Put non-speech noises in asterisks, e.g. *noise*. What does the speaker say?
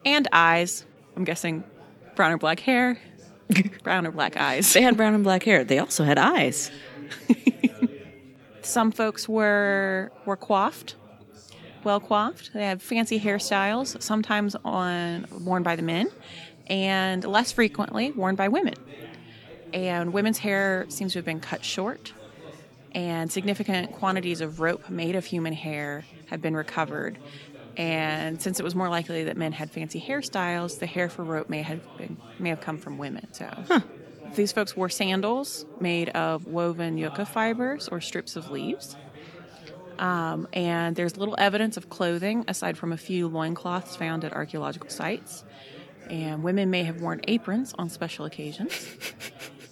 and eyes i'm guessing brown or black hair *laughs* brown or black eyes they had brown and black hair they also had eyes *laughs* some folks were were coiffed well coiffed, they have fancy hairstyles. Sometimes on worn by the men, and less frequently worn by women. And women's hair seems to have been cut short. And significant quantities of rope made of human hair have been recovered. And since it was more likely that men had fancy hairstyles, the hair for rope may have been may have come from women. So huh. these folks wore sandals made of woven yucca fibers or strips of leaves. Um, and there's little evidence of clothing aside from a few loincloths found at archaeological sites. And women may have worn aprons on special occasions.